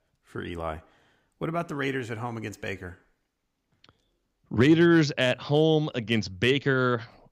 for Eli. What about the Raiders at home against Baker? Raiders at home against Baker.